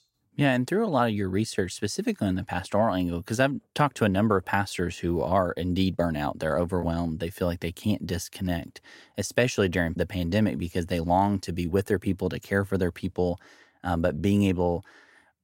yeah and through a lot of your research specifically in the pastoral angle because i've talked to a number of pastors who are indeed burnout they're overwhelmed they feel like they can't disconnect especially during the pandemic because they long to be with their people to care for their people um, but being able